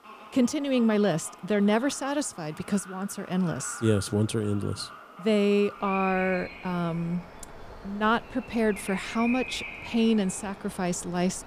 continuing my list, they're never satisfied because wants are endless. Yes, wants are endless. They are um, not prepared for how much pain and sacrifice